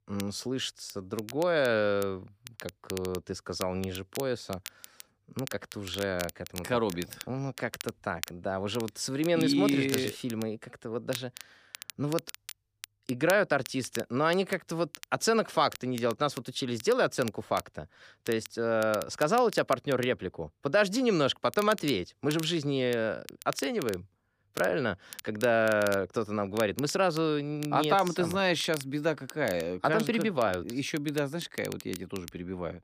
слышится другое, как ты сказал ниже пояса, ну как-то уже к этому коробит. Как, ну как-то так, да. Уже вот современные и... смотришь даже фильмы и как-то вот даже, ну вот играют артисты, но они как-то вот оценок факта не делают. Нас вот учили, сделай оценку факта. То есть э, сказал у тебя партнер реплику, подожди немножко, потом ответь. Мы же в жизни оцениваем, правильно? Когда кто-то нам говорит. Мы сразу не... А там, самого. ты знаешь, сейчас беда какая. А каждый... там перебивают. Еще беда знаешь какая? Вот я тебе тоже перебиваю.